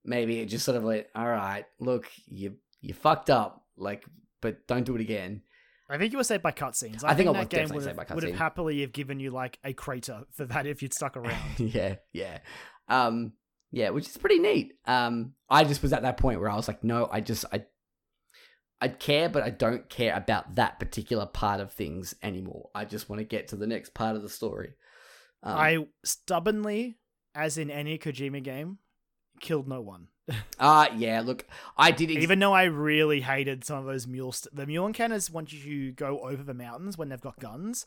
maybe it just sort of like, all right, look, you you fucked up. Like, but don't do it again. I think you were saved by cutscenes. I, I think, think I that was game would have happily have given you like a crater for that if you'd stuck around. yeah, yeah, um, yeah. Which is pretty neat. Um I just was at that point where I was like, no, I just I. I would care, but I don't care about that particular part of things anymore. I just want to get to the next part of the story. Um, I stubbornly, as in any Kojima game, killed no one. Ah, uh, yeah. Look, I did, ex- even though I really hated some of those mule st- the mule encounters. Once you go over the mountains when they've got guns,